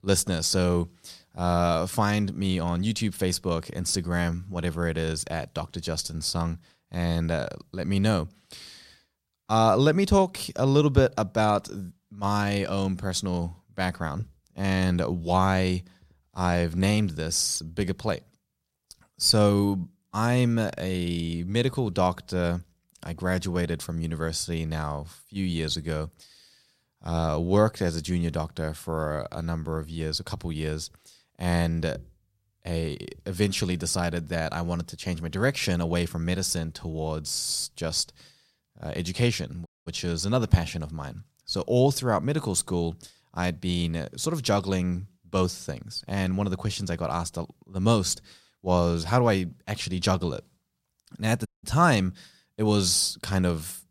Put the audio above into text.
listener so uh, find me on youtube facebook instagram whatever it is at dr justinsung and uh, let me know uh, let me talk a little bit about my own personal background and why i've named this bigger plate so, I'm a medical doctor. I graduated from university now a few years ago uh worked as a junior doctor for a number of years, a couple years and I eventually decided that I wanted to change my direction away from medicine towards just uh, education, which is another passion of mine. So all throughout medical school, I'd been sort of juggling both things and one of the questions I got asked the most was how do I actually juggle it? Now at the time it was kind of